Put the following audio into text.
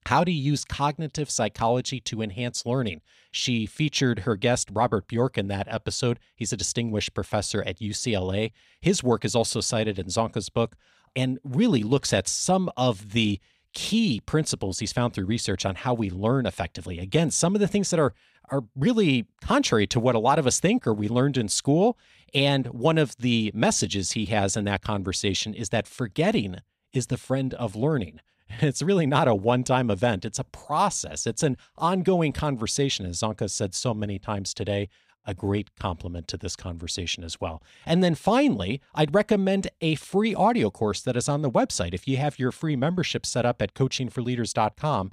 How to use cognitive psychology to enhance learning. She featured her guest Robert Bjork in that episode. He's a distinguished professor at UCLA. His work is also cited in Zonka's book and really looks at some of the key principles he's found through research on how we learn effectively. Again, some of the things that are are really contrary to what a lot of us think or we learned in school and one of the messages he has in that conversation is that forgetting is the friend of learning. It's really not a one time event. It's a process. It's an ongoing conversation, as Zonka said so many times today. A great compliment to this conversation as well. And then finally, I'd recommend a free audio course that is on the website. If you have your free membership set up at coachingforleaders.com,